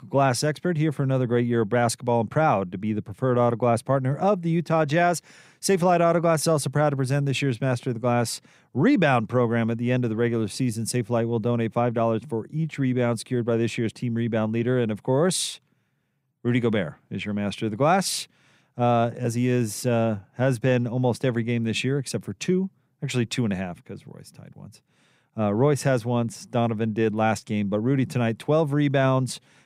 glass expert here for another great year of basketball, and proud to be the preferred auto glass partner of the Utah Jazz. Safe Flight Auto Glass is also proud to present this year's Master of the Glass Rebound Program. At the end of the regular season, Safe Light will donate five dollars for each rebound secured by this year's team rebound leader, and of course, Rudy Gobert is your Master of the Glass. Uh, as he is uh, has been almost every game this year except for two actually two and a half because royce tied once uh, royce has once donovan did last game but rudy tonight 12 rebounds